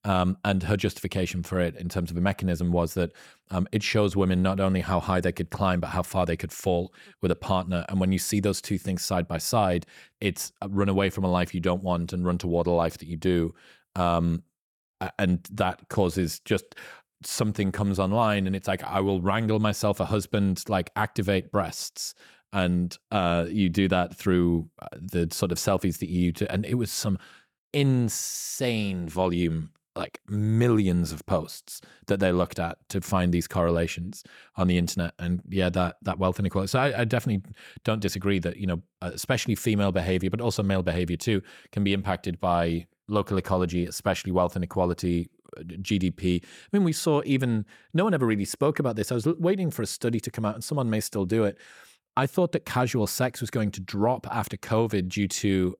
mm-hmm. um, and her justification for it in terms of a mechanism was that um, it shows women not only how high they could climb, but how far they could fall mm-hmm. with a partner. And when you see those two things side by side, it's run away from a life you don't want and run toward a life that you do. Um, and that causes just something comes online and it's like I will wrangle myself a husband like activate breasts and uh, you do that through the sort of selfies that you to and it was some insane volume like millions of posts that they looked at to find these correlations on the internet and yeah that that wealth inequality so i, I definitely don't disagree that you know especially female behavior but also male behavior too can be impacted by Local ecology, especially wealth inequality, uh, GDP. I mean, we saw even, no one ever really spoke about this. I was l- waiting for a study to come out and someone may still do it. I thought that casual sex was going to drop after COVID due to